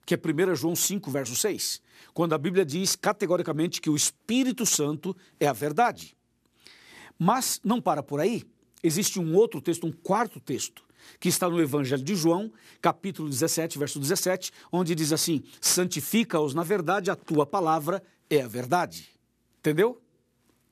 que é 1 João 5, verso 6, quando a Bíblia diz categoricamente que o Espírito Santo é a verdade. Mas não para por aí. Existe um outro texto, um quarto texto, que está no Evangelho de João, capítulo 17, verso 17, onde diz assim: Santifica-os na verdade, a tua palavra é a verdade. Entendeu?